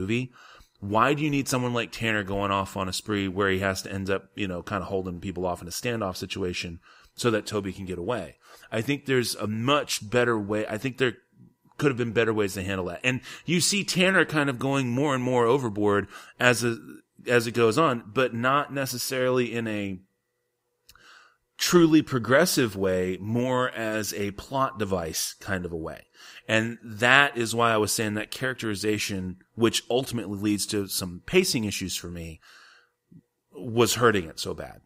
why do you need someone like tanner going off on a spree where he has to end up you know kind of holding people off in a standoff situation so that toby can get away i think there's a much better way i think there could have been better ways to handle that and you see tanner kind of going more and more overboard as a, as it goes on but not necessarily in a truly progressive way more as a plot device kind of a way and that is why i was saying that characterization which ultimately leads to some pacing issues for me was hurting it so bad